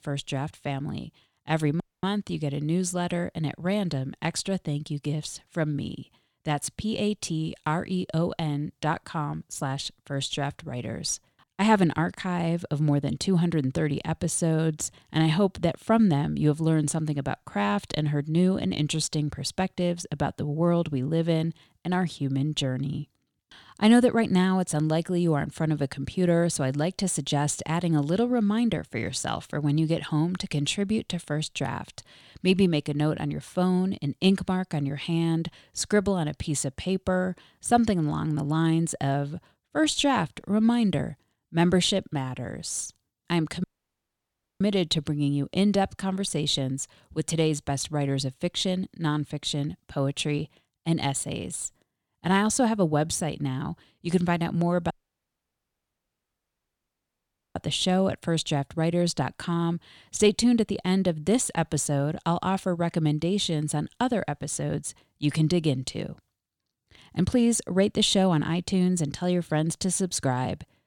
First Draft family. Every month you get a newsletter and at random extra thank you gifts from me. That's p a t r e o n dot com slash first draft writers. I have an archive of more than 230 episodes, and I hope that from them you have learned something about craft and heard new and interesting perspectives about the world we live in and our human journey. I know that right now it's unlikely you are in front of a computer, so I'd like to suggest adding a little reminder for yourself for when you get home to contribute to First Draft. Maybe make a note on your phone, an ink mark on your hand, scribble on a piece of paper, something along the lines of First Draft, Reminder, Membership Matters. I am committed to bringing you in depth conversations with today's best writers of fiction, nonfiction, poetry, and essays. And I also have a website now. You can find out more about the show at firstdraftwriters.com. Stay tuned at the end of this episode. I'll offer recommendations on other episodes you can dig into. And please rate the show on iTunes and tell your friends to subscribe.